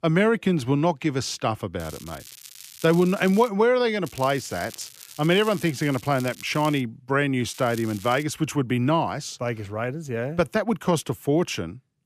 Americans will not give us stuff about it, mate. They will not, and wh- where are they going to play Sats? I mean, everyone thinks they're going to play in that shiny brand new stadium in Vegas, which would be nice. Vegas Raiders, yeah. But that would cost a fortune.